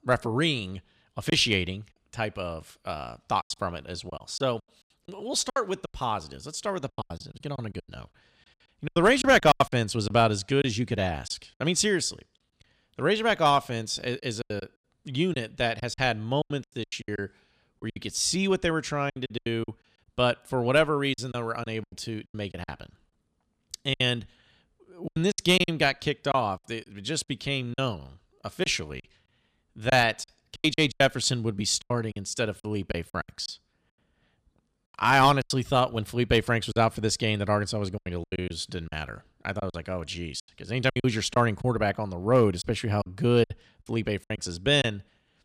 refereeing, officiating type of uh, thoughts from it as well. So we'll start with the positives. Let's start with the positives. Get on a good note. You know the Razorback offense was about as good as you could ask. I mean, seriously, the Razorback offense is a unit that has had moments this year where you could see what they were trying to do, but for whatever reason they were unable to, to make it happen. And when this game got kicked off, it just became known officially that KJ Jefferson would be starting instead of Felipe Franks. I honestly thought when Felipe Franks was out for this game that Arkansas was going to lose, didn't matter. I thought it was like, oh, geez. Because anytime you lose your starting quarterback on the road, especially how good Felipe Franks has been,